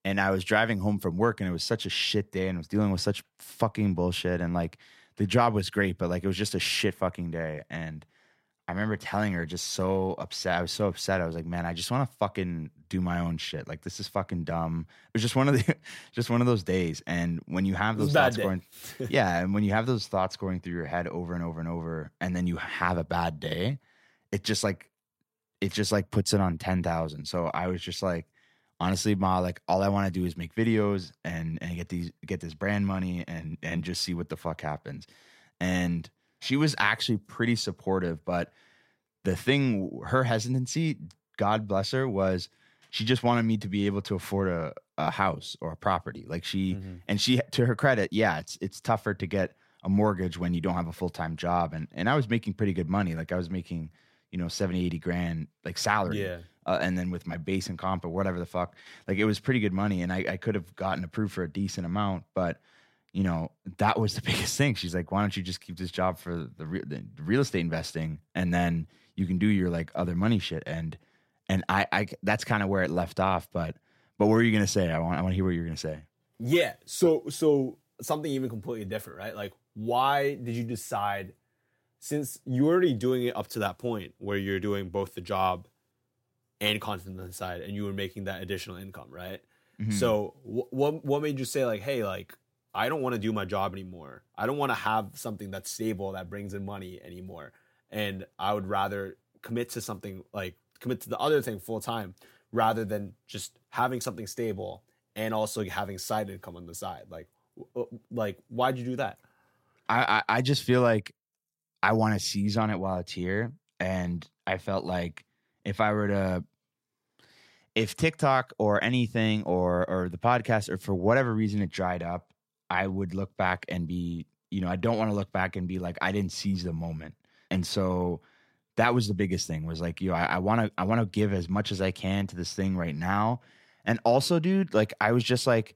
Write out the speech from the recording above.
and i was driving home from work and it was such a shit day and I was dealing with such fucking bullshit and like the job was great but like it was just a shit fucking day and i remember telling her just so upset i was so upset i was like man i just want to fucking do my own shit like this is fucking dumb it was just one of the, just one of those days and when you have those thoughts bad going yeah and when you have those thoughts going through your head over and over and over and then you have a bad day it just like it just like puts it on 10,000 so i was just like honestly ma like all i want to do is make videos and and get these get this brand money and and just see what the fuck happens and she was actually pretty supportive but the thing her hesitancy god bless her was she just wanted me to be able to afford a, a house or a property. Like she mm-hmm. and she to her credit, yeah, it's it's tougher to get a mortgage when you don't have a full time job. And and I was making pretty good money. Like I was making, you know, 70, 80 grand like salary. Yeah. Uh, and then with my base and comp or whatever the fuck, like it was pretty good money. And I, I could have gotten approved for a decent amount, but you know that was the biggest thing. She's like, why don't you just keep this job for the real real estate investing, and then you can do your like other money shit and. And i I that's kind of where it left off, but but what were you gonna say i wanna, I want to hear what you're gonna say yeah so so something even completely different, right? like why did you decide since you were already doing it up to that point where you're doing both the job and content on the side, and you were making that additional income right mm-hmm. so what what made you say like hey, like I don't want to do my job anymore, I don't want to have something that's stable that brings in money anymore, and I would rather commit to something like. Commit to the other thing full time, rather than just having something stable and also having side come on the side. Like, w- w- like, why would you do that? I I just feel like I want to seize on it while it's here, and I felt like if I were to, if TikTok or anything or or the podcast or for whatever reason it dried up, I would look back and be you know I don't want to look back and be like I didn't seize the moment, and so. That was the biggest thing was like, you know, I, I wanna I wanna give as much as I can to this thing right now. And also, dude, like I was just like